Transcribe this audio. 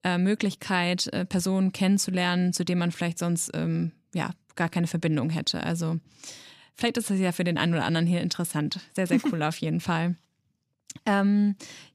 äh, Möglichkeit, äh, Personen kennenzulernen, zu denen man vielleicht sonst ähm, ja, gar keine Verbindung hätte, also Vielleicht ist das ja für den einen oder anderen hier interessant. Sehr, sehr cool auf jeden Fall. Ähm,